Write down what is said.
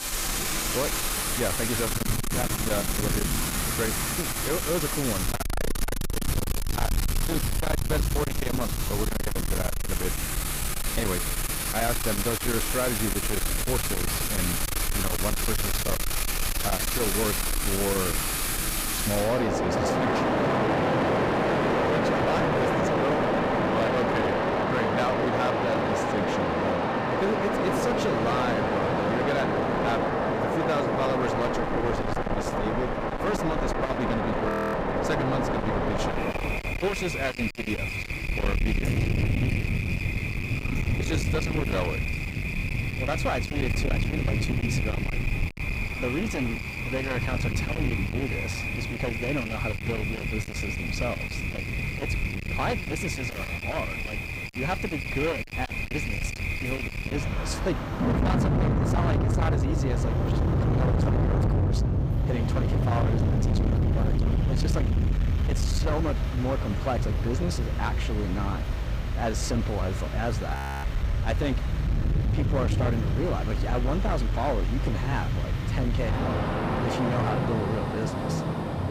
yeah. what? Yeah, thank you, Justin. Nasty. Yeah, I love you. Great. it was a cool one. I, I actually enjoyed it. Uh, dude, guy spends forty k a month, but we're gonna get into that in a bit. Anyway, I asked him, does your strategy, which is courses and you know one person stuff, uh, still work for? small audiences he's like fuck no such it's a, it's a client business bro i'm like okay great now we have that distinction done because it, it's it's such a lie bro that you're gonna have with a few thousand followers launch a course and it's going to be stable first month is probably going to be great second month's going to be complete shit courses as in pdfs or videos yeah it just doesn't work that way well that's why i tweeted too i tweeted like two weeks ago i'm like the reason the bigger accounts are telling you to do this is because they don't know how to build real businesses themselves. Like it's client businesses are hard. Like you have to be good at business to build a business. Like it's not something. It's not like it's not as easy as like just coming out with a Twitter growth course and hitting 20k followers and then teaching other people how to 20k. It's just like it's so much more complex. Like business is actually not as simple as as that. And I think. People are starting to realize, like at one thousand followers, you can have like ten k a month if you know how to build a real business.